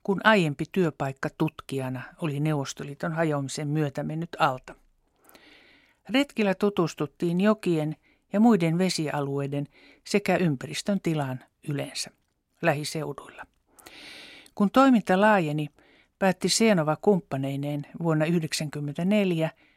kun aiempi työpaikka tutkijana oli Neuvostoliiton hajoamisen myötä mennyt alta. Retkillä tutustuttiin jokien ja muiden vesialueiden sekä ympäristön tilaan yleensä lähiseuduilla. Kun toiminta laajeni, päätti Seenova kumppaneineen vuonna 1994